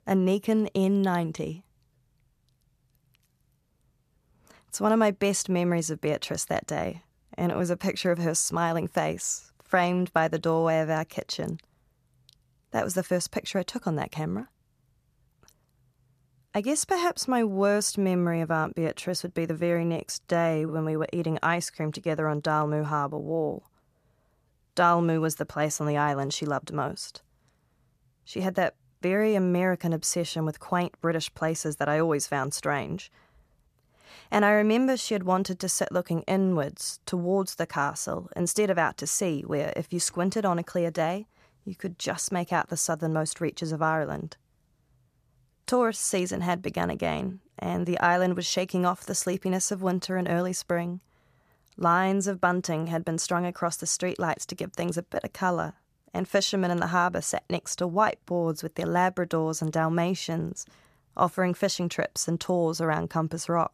a Nikon N90. It's one of my best memories of Beatrice that day, and it was a picture of her smiling face, framed by the doorway of our kitchen. That was the first picture I took on that camera. I guess perhaps my worst memory of Aunt Beatrice would be the very next day when we were eating ice cream together on Dalmu Harbour Wall. Dalmu was the place on the island she loved most. She had that very American obsession with quaint British places that I always found strange. And I remember she had wanted to sit looking inwards, towards the castle, instead of out to sea, where, if you squinted on a clear day, you could just make out the southernmost reaches of Ireland. Tourist season had begun again, and the island was shaking off the sleepiness of winter and early spring. Lines of bunting had been strung across the streetlights to give things a bit of colour, and fishermen in the harbour sat next to whiteboards with their Labradors and Dalmatians offering fishing trips and tours around Compass